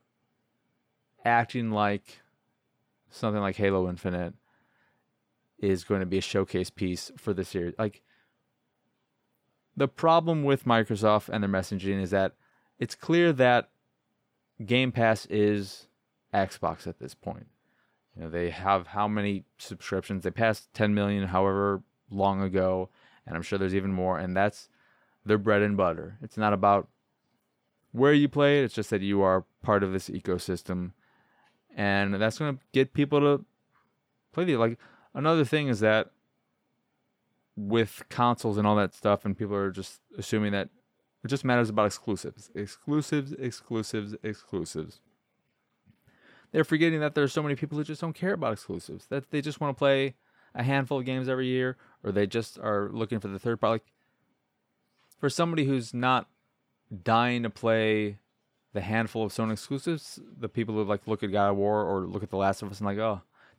acting like something like Halo Infinite is going to be a showcase piece for the series. Like the problem with Microsoft and their messaging is that it's clear that Game Pass is Xbox at this point. You know, they have how many subscriptions. They passed ten million however long ago, and I'm sure there's even more, and that's their bread and butter. It's not about where you play it, it's just that you are part of this ecosystem. And that's going to get people to play the like Another thing is that with consoles and all that stuff, and people are just assuming that it just matters about exclusives, exclusives, exclusives, exclusives. They're forgetting that there are so many people who just don't care about exclusives that they just want to play a handful of games every year, or they just are looking for the third party. Like, for somebody who's not dying to play the handful of Sony exclusives, the people who like look at God of War or look at The Last of Us and like, oh